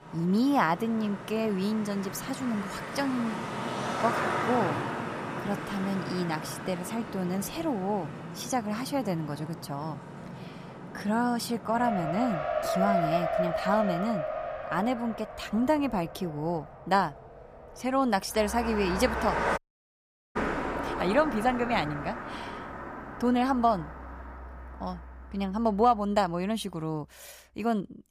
이미 아드님께 위인전 집 사주는 거 확정인 것 같고, 그렇다면 이 낚싯대를 살 돈은 새로 시작을 하셔야 되는 거죠, 그렇죠 그러실 거라면은 기왕에 그냥 다음에는 아내분께 당당히 밝히고, 나 새로운 낚싯대를 사기 위해 이제부터 비상금 아, 이런 비상금이 아닌가? 돈을 한 번, 어, 그냥 한번 모아본다. 뭐 이런 식으로. 이건,